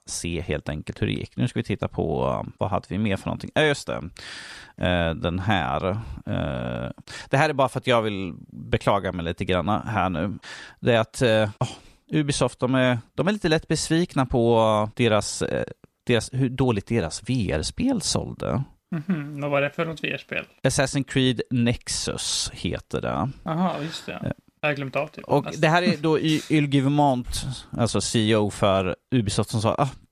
se helt enkelt hur det gick. Nu ska vi titta på vad hade vi mer för någonting? Ja just det. den här. Det här är bara för att jag vill beklaga mig lite granna här nu. Det är att oh, Ubisoft, de är, de är lite lätt besvikna på deras deras, hur dåligt deras VR-spel sålde. Vad mm-hmm. var det för något VR-spel? Assassin Creed Nexus heter det. Jaha, just det. Jag har glömt av. Till Och det här är då i Mont, alltså CEO för Ubisoft, som sa att